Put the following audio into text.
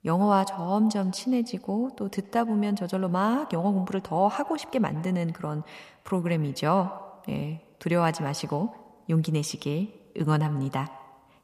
영어와 점점 친해지고 또 듣다 보면 저절로 막 영어 공부를 더 하고 싶게 만드는 그런 프로그램이죠. 예, 두려워하지 마시고 용기 내시길 응원합니다.